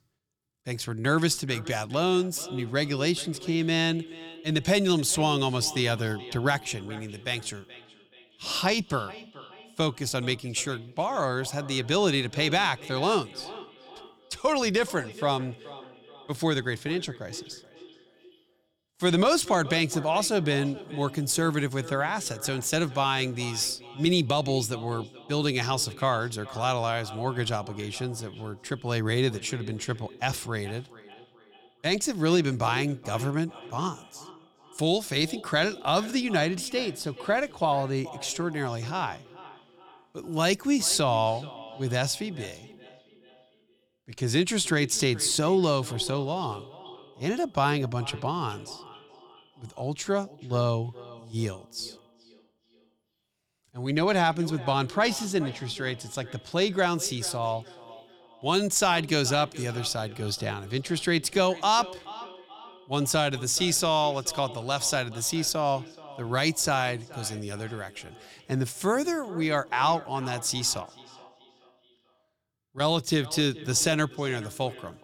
banks were nervous to make bad loans, new regulations came in, and the pendulum swung almost the other direction, meaning the banks are hyper focused on making sure borrowers had the ability to pay back their loans. totally different from before the great financial crisis. for the most part, banks have also been more conservative with their assets. so instead of buying these mini-bubbles that were building a house of cards or collateralized mortgage obligations that were aaa rated that should have been triple f rated, banks have really been buying government bonds. full faith and credit of the united states, so credit quality extraordinarily high. But, like we saw with SVB, because interest rates stayed so low for so long, they ended up buying a bunch of bonds with ultra low yields. And we know what happens with bond prices and interest rates. It's like the playground seesaw. One side goes up, the other side goes down. If interest rates go up, one side of the seesaw, let's call it the left side of the seesaw, the right side goes in the other direction. And the further we are out on that seesaw relative to the center point or the fulcrum,